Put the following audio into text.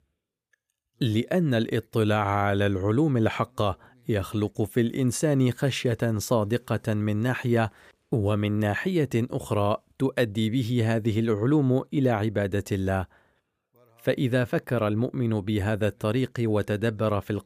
لأن الاطلاع على العلوم الحقة يخلق في الإنسان خشية صادقة من ناحية، ومن ناحية أخرى تؤدي به هذه العلوم إلى عبادة الله. فإذا فكر المؤمن بهذا الطريق وتدبر في